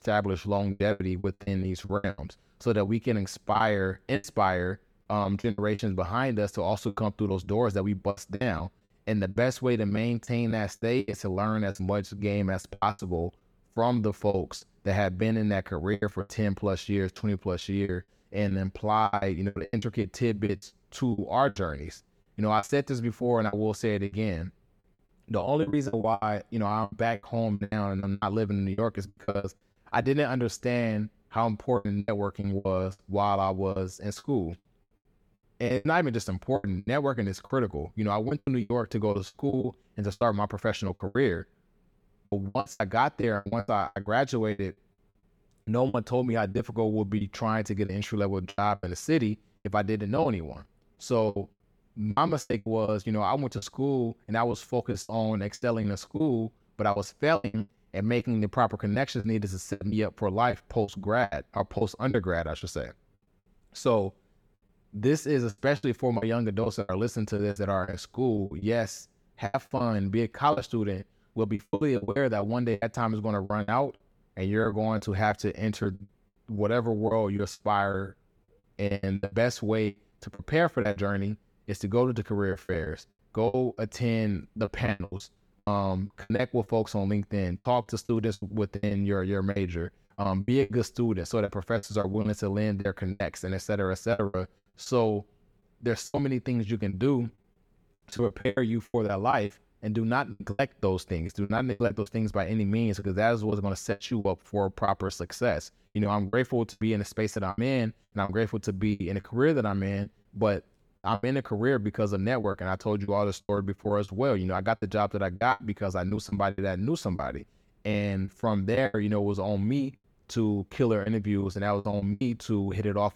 longevity within these realms, so that we can inspire, inspire um, generations behind us to also come through those doors that we bust down and the best way to maintain that stay is to learn as much game as possible from the folks that have been in that career for 10 plus years 20 plus year and imply you know the intricate tidbits to our journeys you know i said this before and i will say it again the only reason why you know i'm back home now and i'm not living in new york is because i didn't understand how important networking was while i was in school and it's not even just important. Networking is critical. You know, I went to New York to go to school and to start my professional career. But once I got there and once I graduated, no one told me how difficult it would be trying to get an entry level job in the city if I didn't know anyone. So my mistake was, you know, I went to school and I was focused on excelling in school, but I was failing at making the proper connections needed to set me up for life post grad or post undergrad, I should say. So. This is especially for my young adults that are listening to this that are in school. Yes, have fun, be a college student. will be fully aware that one day that time is going to run out and you're going to have to enter whatever world you aspire. And the best way to prepare for that journey is to go to the career fairs, go attend the panels, um, connect with folks on LinkedIn, talk to students within your, your major, um, be a good student so that professors are willing to lend their connects and et cetera, et cetera. So there's so many things you can do to prepare you for that life and do not neglect those things. Do not neglect those things by any means because that is what's gonna set you up for proper success. You know, I'm grateful to be in the space that I'm in and I'm grateful to be in a career that I'm in, but I'm in a career because of network. And I told you all the story before as well. You know, I got the job that I got because I knew somebody that knew somebody. And from there, you know, it was on me. To killer interviews, and that was on me to hit it off